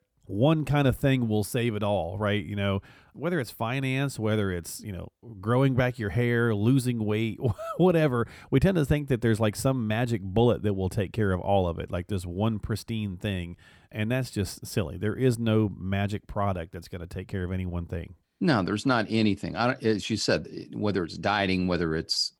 one kind of thing will save it all right you know whether it's finance whether it's you know growing back your hair losing weight whatever we tend to think that there's like some magic bullet that will take care of all of it like this one pristine thing and that's just silly there is no magic product that's going to take care of any one thing no there's not anything I don't, as you said whether it's dieting whether it's